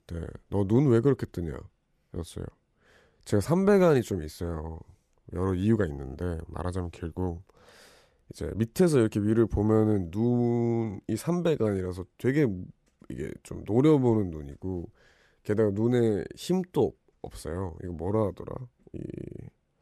그렇게 뜨냐 였랬어요 제가 300안이 좀 있어요. 여러 이유가 있는데 말하자면 길고 이제 밑에서 이렇게 위를 보면은 눈이 300안이라서 되게 이게 좀 노려보는 눈이고 게다가 눈에 힘도 없어요. 이거 뭐라 하더라 이